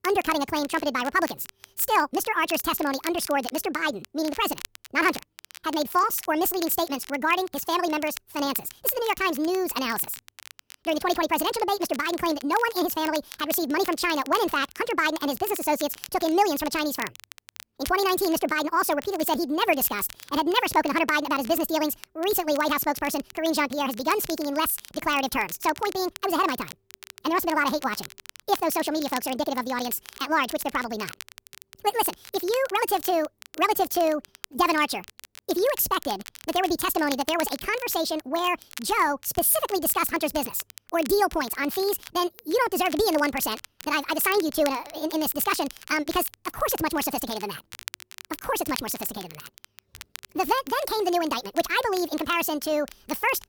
undercutting a claim trumpeted by Republicans. Still, Mr. Archer's testimony underscored that Mr. Biden, meaning the president, not Hunter, had made false or misleading statements regarding his family members' finances. This is the New York Times news analysis. During the 2020 presidential debate, Mr. Biden claimed that no one in his family had received money from China when, in fact, Hunter Biden and his business associates took in millions from a Chinese firm. In 2019, Mr. Biden also repeatedly said he'd never discussed and had never spoken to Hunter Biden about his business dealings. Recently, White House spokesperson, Karine Jean Pierre, has begun speaking in less declarative terms. So, point being, I was ahead of my time. And there must have been a lot of hate watching. If those social media folks are indicative of the audience at large, which they're probably not. L- listen, if you, relative to, relative to Devin Archer, if you expected that there would be testimony that there was a conversation where Joe specifically discussed Hunter's business or deal points on fees, then you don't deserve to be in the one percent that I've I've assigned you to in a in, in this discussion um, because of course it's much more sophisticated than that. Of course it's much more sophisticated than that. The then came the new indictment, which I believe in comparison to the first.